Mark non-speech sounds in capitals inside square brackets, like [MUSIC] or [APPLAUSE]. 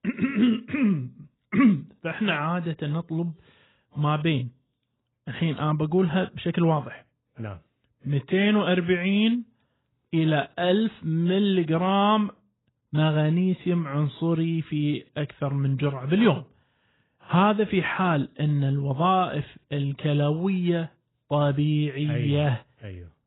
[APPLAUSE] فاحنا عاده نطلب ما بين الحين انا بقولها بشكل واضح نعم 240 الى 1000 مليغرام مغنيسيوم عنصري في اكثر من جرعه باليوم هذا في حال ان الوظائف الكلويه طبيعيه ايوه, أيوه.